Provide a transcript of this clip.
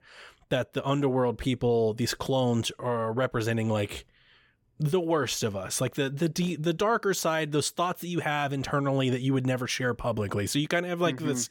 that the underworld people, these clones, are representing like. The worst of us, like the the de- the darker side, those thoughts that you have internally that you would never share publicly. So you kind of have like mm-hmm. this